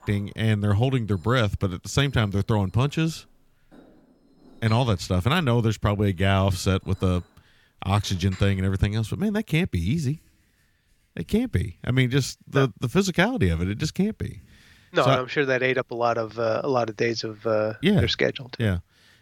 and they're holding their breath but at the same time they're throwing punches and all that stuff and i know there's probably a guy offset with the oxygen thing and everything else but man that can't be easy it can't be. I mean, just the, the physicality of it. It just can't be. No, so, I'm sure that ate up a lot of uh, a lot of days of uh, yeah, their schedule. Too. Yeah,